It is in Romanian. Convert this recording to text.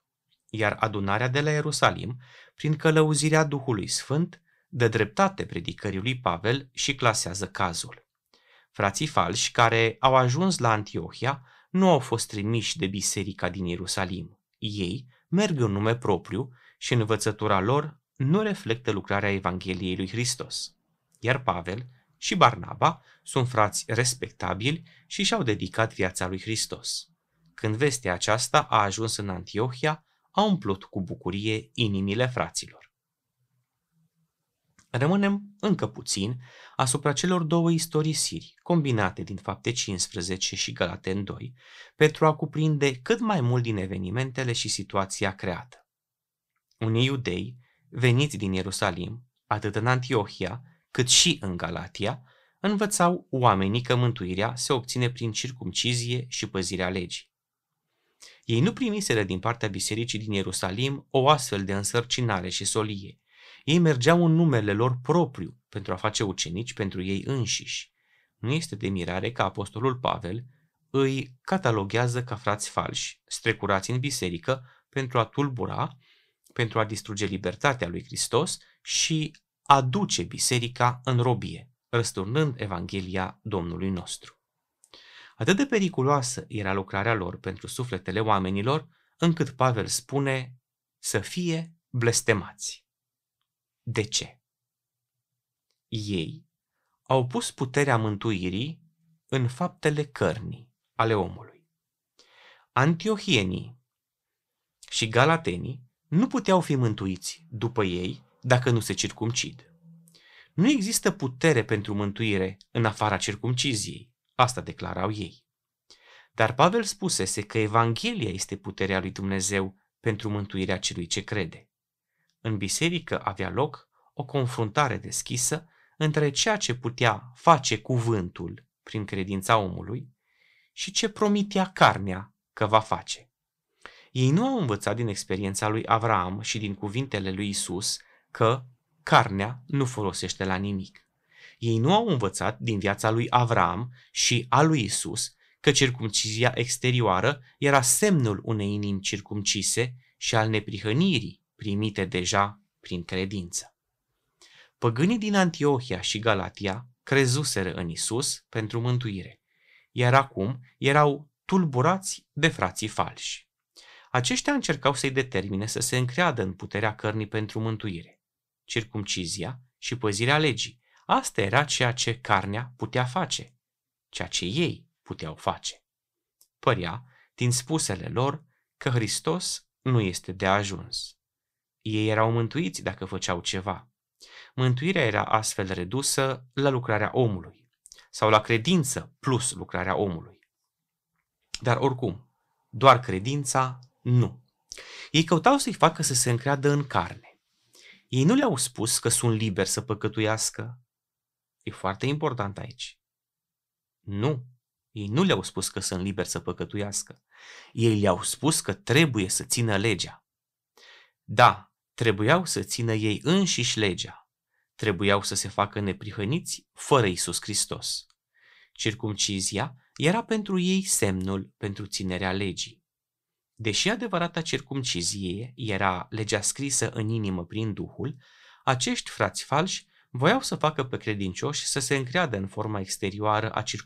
iar adunarea de la Ierusalim, prin călăuzirea Duhului Sfânt, de dreptate predicării lui Pavel și clasează cazul. Frații falși care au ajuns la Antiohia nu au fost trimiși de biserica din Ierusalim. Ei merg în nume propriu și învățătura lor nu reflectă lucrarea Evangheliei lui Hristos. Iar Pavel și Barnaba sunt frați respectabili și și-au dedicat viața lui Hristos. Când vestea aceasta a ajuns în Antiohia, a umplut cu bucurie inimile fraților. Rămânem încă puțin asupra celor două istorii siri, combinate din fapte 15 și Galaten 2, pentru a cuprinde cât mai mult din evenimentele și situația creată. Unii iudei, veniți din Ierusalim, atât în Antiohia, cât și în Galatia, învățau oamenii că mântuirea se obține prin circumcizie și păzirea legii. Ei nu primisele din partea bisericii din Ierusalim o astfel de însărcinare și solie, ei mergeau în numele lor propriu pentru a face ucenici pentru ei înșiși. Nu este de mirare că Apostolul Pavel îi cataloguează ca frați falși, strecurați în Biserică pentru a tulbura, pentru a distruge libertatea lui Hristos și aduce Biserica în robie, răsturnând Evanghelia Domnului nostru. Atât de periculoasă era lucrarea lor pentru sufletele oamenilor, încât Pavel spune să fie blestemați. De ce? Ei au pus puterea mântuirii în faptele cărnii ale omului. Antiohienii și galatenii nu puteau fi mântuiți după ei dacă nu se circumcid. Nu există putere pentru mântuire în afara circumciziei, asta declarau ei. Dar Pavel spusese că Evanghelia este puterea lui Dumnezeu pentru mântuirea celui ce crede în biserică avea loc o confruntare deschisă între ceea ce putea face cuvântul prin credința omului și ce promitea carnea că va face. Ei nu au învățat din experiența lui Avram și din cuvintele lui Isus că carnea nu folosește la nimic. Ei nu au învățat din viața lui Avram și a lui Isus că circumcizia exterioară era semnul unei inimi circumcise și al neprihănirii Primite deja prin credință. Păgânii din Antiohia și Galatia crezuseră în Isus pentru mântuire, iar acum erau tulburați de frații falși. Aceștia încercau să-i determine să se încreadă în puterea cărnii pentru mântuire. Circumcizia și păzirea legii, asta era ceea ce carnea putea face, ceea ce ei puteau face. Părea, din spusele lor, că Hristos nu este de ajuns. Ei erau mântuiți dacă făceau ceva. Mântuirea era astfel redusă la lucrarea omului. Sau la credință plus lucrarea omului. Dar, oricum, doar credința, nu. Ei căutau să-i facă să se încreadă în carne. Ei nu le-au spus că sunt liberi să păcătuiască. E foarte important aici. Nu. Ei nu le-au spus că sunt liberi să păcătuiască. Ei le-au spus că trebuie să țină legea. Da. Trebuiau să țină ei înșiși legea. Trebuiau să se facă neprihăniți fără Isus Hristos. Circumcizia era pentru ei semnul pentru ținerea legii. Deși adevărata circumcizie era legea scrisă în inimă prin Duhul, acești frați falși voiau să facă pe credincioși să se încreadă în forma exterioară a